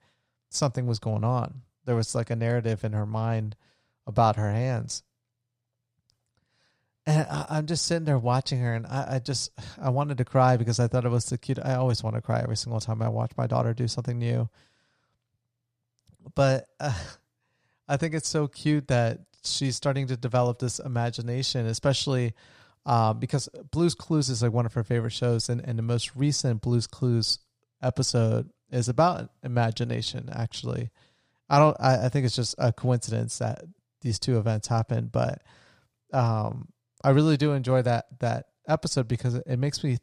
something was going on there was like a narrative in her mind about her hands and I'm just sitting there watching her and I just, I wanted to cry because I thought it was so cute. I always want to cry every single time I watch my daughter do something new, but uh, I think it's so cute that she's starting to develop this imagination, especially, um, because blues clues is like one of her favorite shows. And, and the most recent blues clues episode is about imagination. Actually. I don't, I, I think it's just a coincidence that these two events happened, but, um, I really do enjoy that that episode because it makes me